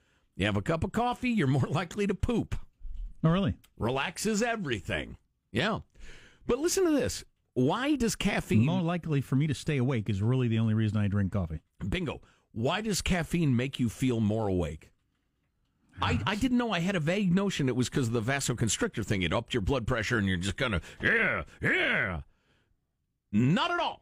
you have a cup of coffee, you're more likely to poop. Oh, really? Relaxes everything. Yeah. But listen to this. Why does caffeine more likely for me to stay awake is really the only reason I drink coffee? Bingo, why does caffeine make you feel more awake? Uh, I, I didn't know, I had a vague notion it was because of the vasoconstrictor thing, it upped your blood pressure, and you're just kind of yeah, yeah, not at all.